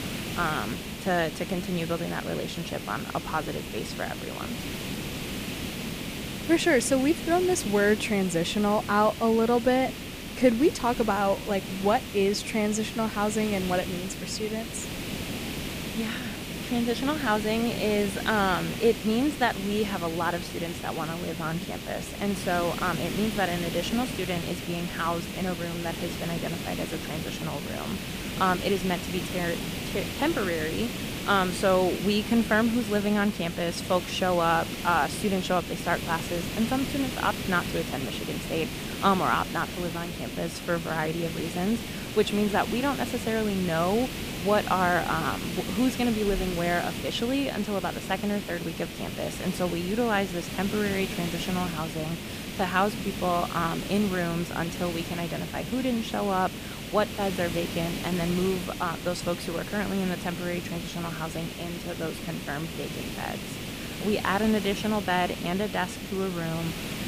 to, to continue building that relationship on a positive base for everyone. For sure. So we've thrown this word transitional out a little bit. Could we talk about like what is transitional housing and what it means for students? Yeah. Transitional housing is um, it means that we have a lot of students that want to live on campus. And so um, it means that an additional student is being housed in a room that has been identified as a transitional room. Um, it is meant to be terrible. T- temporary um, so we confirm who's living on campus folks show up uh, students show up they start classes and some students opt not to attend Michigan State um, or opt not to live on campus for a variety of reasons which means that we don't necessarily know what our, um, wh- who's going to be living where officially until about the second or third week of campus and so we utilize this temporary transitional housing to house people um, in rooms until we can identify who didn't show up what beds are vacant and then move uh, those folks who are currently in the temporary transitional housing into those confirmed vacant beds. We add an additional bed and a desk to a room.